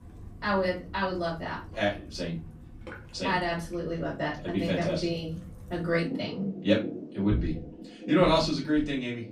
I would, I would love that. At, same. Same. I'd absolutely love that. That'd I think that would be a great thing. Yep, it would be. You know what? Also, is a great thing, Amy.